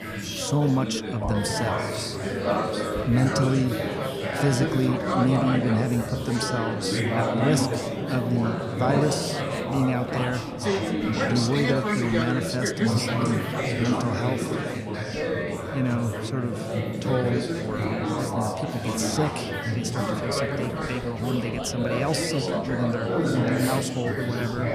so much of themselves, mentally, physically, maybe even having put themselves at risk of the virus being out there. Do you worry that it'll manifest in, in mental health, you know, sort of toll or or you know, people get sick, they start to feel sick, they they go home, they get somebody else sick within their within their household or whatever.